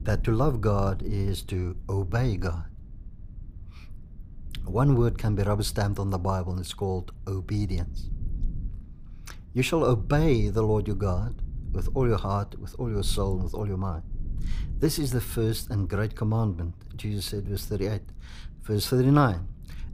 that to love God is to obey God. One word can be rubber stamped on the Bible, and it's called obedience. You shall obey the Lord your God with all your heart, with all your soul, and with all your mind. This is the first and great commandment, Jesus said, verse 38. Verse 39.